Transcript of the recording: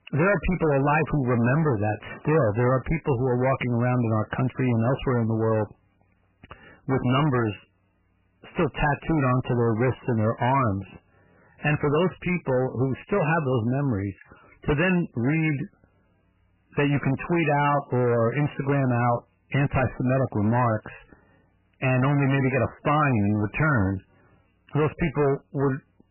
There are people alive who remember that still. There are people who are walking around in our country and elsewhere in the world with numbers still tattooed onto their wrists and their arms. And for those people who still have those memories to then read that you can tweet out or instagram out anti-semitic remarks and only maybe get a fine in return those people would